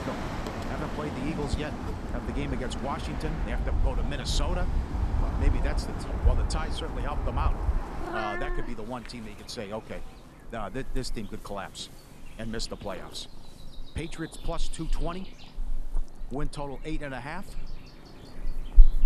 Philly. Haven't played the Eagles yet. Have the game against Washington. They have to go to Minnesota. Maybe that's the team. Well, the tie certainly helped them out. Uh, that could be the one team that you could say, okay, nah, this team could collapse and miss the playoffs. Patriots plus two twenty. Win total eight and a half.